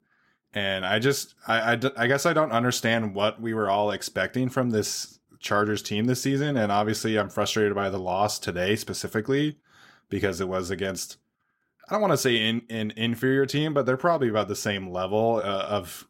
And I just, I, I, d- I, guess, I don't understand what we were all expecting from this Chargers team this season. And obviously, I'm frustrated by the loss today specifically because it was against—I don't want to say an in, in, inferior team, but they're probably about the same level uh, of